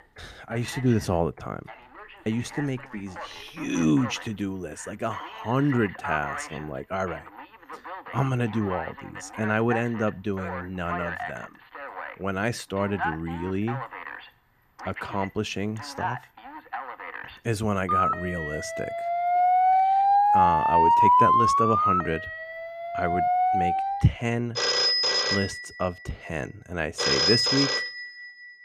i used to do this all the time i used to make these huge to-do lists like a hundred tasks i'm like all right i'm gonna do all these and i would end up doing none of them when I started really accomplishing stuff is when I got realistic. Uh, I would take that list of hundred, I would make 10 lists of 10 and I say, this week,